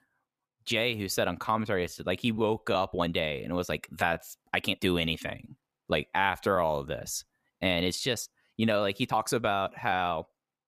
Jay, who said on commentary, he said, like, he woke up one day and was like, That's, I can't do anything, like, after all of this. And it's just, you know, like, he talks about how